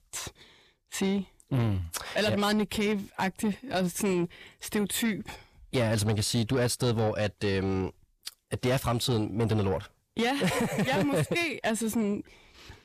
sige. Mm, eller at ja. det er meget Nick Cave-agtigt. Altså sådan stereotyp. Ja, altså man kan sige, at du er et sted, hvor at, øhm, at det er fremtiden, men den er lort. Ja, ja måske. altså sådan,